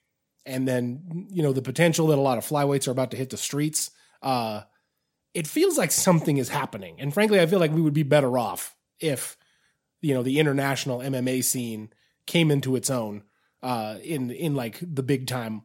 And then, you know, the potential that a lot of flyweights are about to hit the streets. Uh, it feels like something is happening. And frankly, I feel like we would be better off if, you know, the international MMA scene. Came into its own uh, in in like the big time